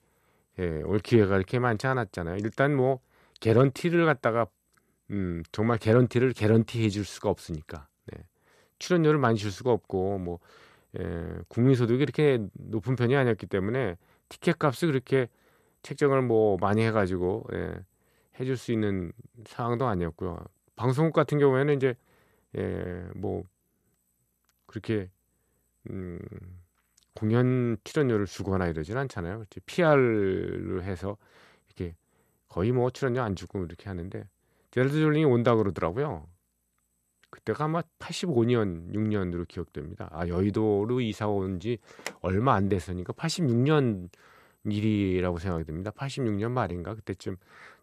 예, 올 기회가 이렇게 많지 않았잖아요. 일단 뭐, 개런티를 갖다가 음, 정말 개런티를 개런티 해줄 수가 없으니까. 네. 출연료를 많이 줄 수가 없고 뭐 에, 국민소득이 그렇게 높은 편이 아니었기 때문에 티켓값을 그렇게 책정을 뭐 많이 해가지고 에, 해줄 수 있는 상황도 아니었고요. 방송국 같은 경우에는 이제 에, 뭐 그렇게 음, 공연 출연료를 주고 하나 이러진 않잖아요. PR을 해서 이렇게. 거의 뭐어쩌안 죽고 이렇게 하는데 제라드 존링이 온다 고 그러더라고요. 그때가 아마 85년, 6년으로 기억됩니다. 아 여의도로 이사 온지 얼마 안됐으니까 86년 일이라고 생각됩니다. 86년 말인가 그때쯤